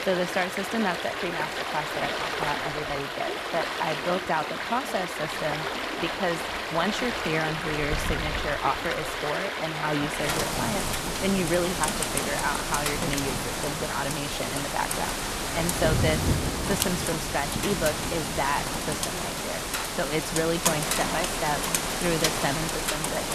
So the start system, that's that free masterclass that I talked about, everybody gets. But I built out the process system because once you're clear on who your signature offer is for and how you serve your clients, then you really have to figure out how you're going to use systems and automation in the background. And so this systems from scratch ebook is that system right there. So it's really going step by step through the seven systems that